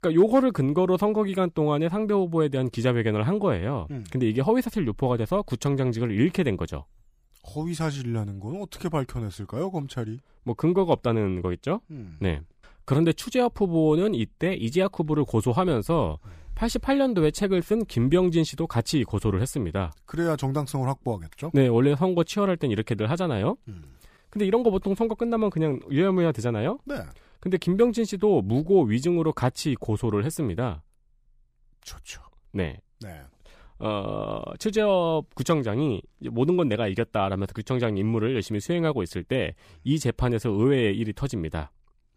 요거를 근거로 선거 기간 동안에 상대 후보에 대한 기자회견을 한 거예요. 음. 근데 이게 허위사실 유포가 돼서 구청장직을 잃게 된 거죠. 허위사실이라는 건 어떻게 밝혀냈을까요? 검찰이 뭐 근거가 없다는 거겠죠 음. 네. 그런데 추재호 후보는 이때 이재학 후보를 고소하면서 음. (88년도에) 책을 쓴 김병진 씨도 같이 고소를 했습니다. 그래야 정당성을 확보하겠죠. 네. 원래 선거 치열할 땐 이렇게들 하잖아요. 음. 근데 이런 거 보통 선거 끝나면 그냥 유야무야 되잖아요? 네. 근데 김병진 씨도 무고위증으로 같이 고소를 했습니다. 좋죠. 네. 네. 어, 추재업 구청장이 모든 건 내가 이겼다 라면서 구청장 임무를 열심히 수행하고 있을 때이 재판에서 의외의 일이 터집니다.